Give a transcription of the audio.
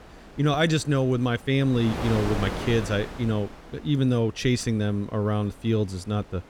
You know, I just know with my family, you know, with my kids, I you know even though chasing them around the fields is not the